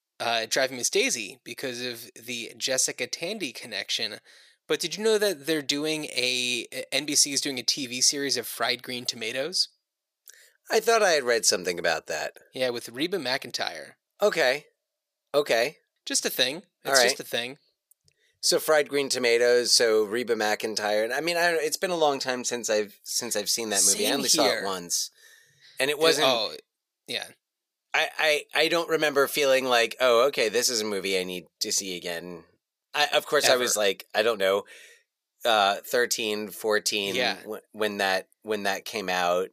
uh, driving Miss Daisy because of the Jessica Tandy connection. But did you know that they're doing a NBC is doing a TV series of Fried Green Tomatoes? I thought I had read something about that. Yeah, with Reba McIntyre. Okay. Okay. Just a thing. It's right. Just a thing. So Fried Green Tomatoes. So Reba McIntyre. I mean, I It's been a long time since I've since I've seen that movie. Same I only here. saw it once. And it wasn't, oh, yeah. I, I I don't remember feeling like, oh, okay, this is a movie I need to see again. I, of course, Ever. I was like, I don't know, uh, 13, 14 yeah. w- when that when that came out.